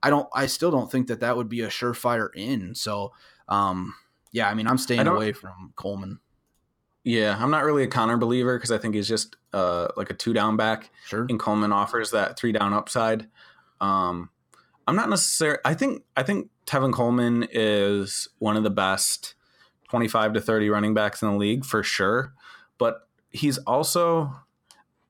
I don't I still don't think that that would be a surefire in. So, um, yeah, I mean, I'm staying away from Coleman. Yeah, I'm not really a Connor believer because I think he's just uh like a two-down back. Sure. And Coleman offers that three-down upside. Um, I'm not necessarily. I think I think Tevin Coleman is one of the best twenty-five to thirty running backs in the league for sure. But he's also